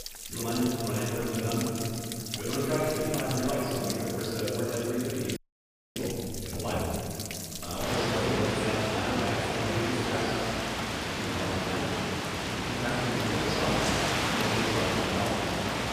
new alignments front end work has been done good running truck 5500 bucks on the big workhorse ford f350 diesel it's an 05 model uh, also selling an over-the-cab ladder rack heavy duty with straps i'd like to get $200 on that and a craftsman table saw, 10 inch table saw for $40. And call Tim at 763 222